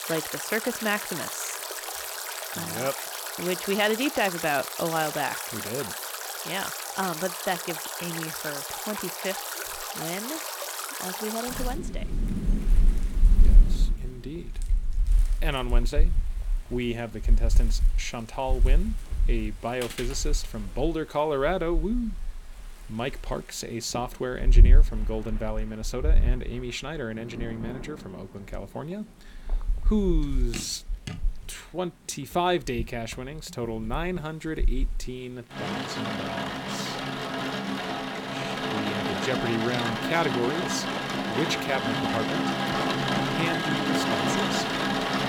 like the Circus Maximus. Uh, yep. Which we had a deep dive about a while back. We did. Yeah. Um, but that gives Amy her 25th win as we head into Wednesday. Yes, indeed. And on Wednesday, we have the contestants Chantal Wynn, a biophysicist from Boulder, Colorado. Woo! Mike Parks, a software engineer from Golden Valley, Minnesota. And Amy Schneider, an engineering manager from Oakland, California. Who's. 25 day cash winnings total $918,000. We have the Jeopardy round categories which cabinet department, handy responses,